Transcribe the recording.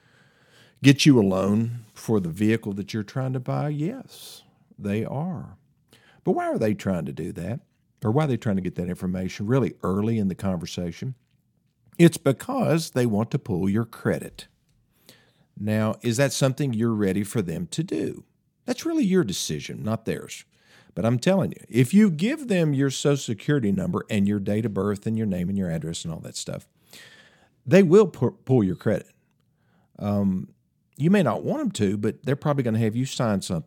get you a loan for the vehicle that you're trying to buy? Yes, they are. But why are they trying to do that? Or why are they trying to get that information really early in the conversation? It's because they want to pull your credit. Now, is that something you're ready for them to do? that's really your decision not theirs but i'm telling you if you give them your social security number and your date of birth and your name and your address and all that stuff they will pull your credit um, you may not want them to but they're probably going to have you sign